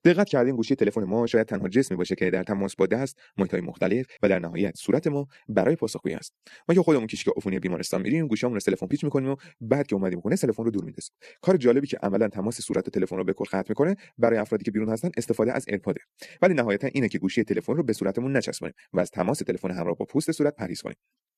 دقت کردین گوشی تلفن ما شاید تنها جسمی باشه که در تماس با دست های مختلف و در نهایت صورت ما برای پاسخگویی است ما که خودمون کیشی که افونی بیمارستان میریم گوشیامون رو تلفن پیچ میکنیم و بعد که اومدیم خونه تلفن رو دور میندازیم کار جالبی که عملا تماس صورت و تلفن رو به کل قطع میکنه برای افرادی که بیرون هستن استفاده از ایرپاده ولی نهایتا اینه که گوشی تلفن رو به صورتمون نچسبانیم و از تماس تلفن همراه با پوست صورت پرهیز کنیم